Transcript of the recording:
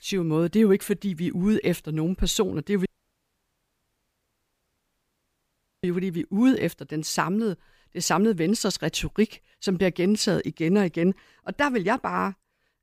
måde. Det er jo ikke, fordi vi er ude efter nogen personer. Det er jo, fordi vi er ude efter den samlede, det samlede venstres retorik, som bliver gentaget igen og igen. Og der vil jeg bare